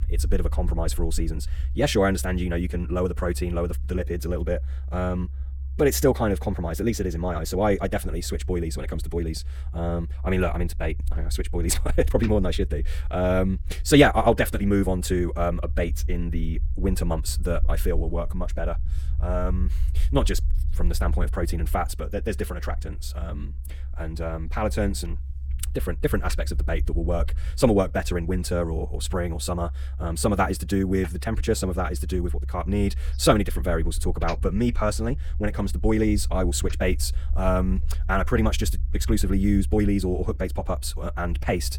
it's a bit of a compromise for all seasons yeah, sure. I understand you. know, you can lower the protein, lower the, the lipids a little bit, um, but it's still kind of compromised. At least it is in my eyes. So I, I definitely switch boilies when it comes to boilies. Um, I mean, look, I'm into bait. I switch boilies probably more than I should do. Um, so yeah, I'll definitely move on to um, a bait in the winter months that I feel will work much better. Um, not just from the standpoint of protein and fats, but there's different attractants um, and um, palatants and different different aspects of the bait that will work. some will work better in winter or, or spring or summer. Um, some of that is to do with the temperature. some of that is to do with what the carp need. so many different variables to talk about. but me personally, when it comes to boilies, i will switch baits. Um, and I pretty much just exclusively use boilies or, or hook baits, pop ups, uh, and paste